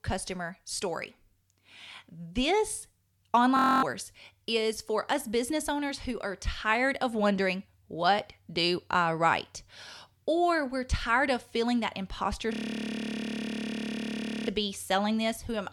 Customer Story. This online course is for us business owners who are tired of wondering, What do I write? or we're tired of feeling that imposter to be selling this? Who am